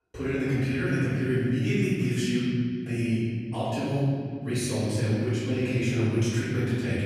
put it in the computer, and the computer immediately gives you the. Optimal results and which medication or which treatment to take.